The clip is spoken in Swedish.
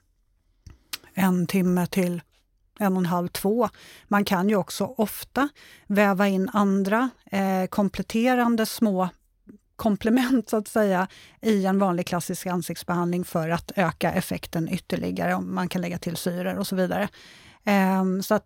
en timme till en och en halv, två. Man kan ju också ofta väva in andra eh, kompletterande små komplement så att säga i en vanlig klassisk ansiktsbehandling för att öka effekten ytterligare, om man kan lägga till syror och så vidare. Ehm, så